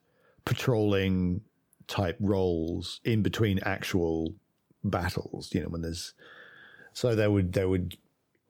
patrolling type roles in between actual battles, you know, when there's so they would they would